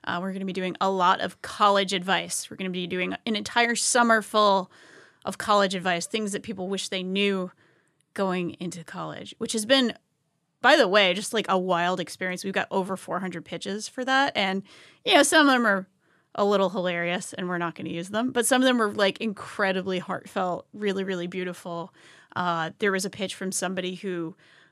uh, we're gonna be doing a lot of college advice. We're gonna be doing an entire summer full of college advice, things that people wish they knew going into college, which has been, by the way, just like a wild experience. We've got over 400 pitches for that. And, you know, some of them are a little hilarious and we're not gonna use them, but some of them are like incredibly heartfelt, really, really beautiful. Uh, there was a pitch from somebody who,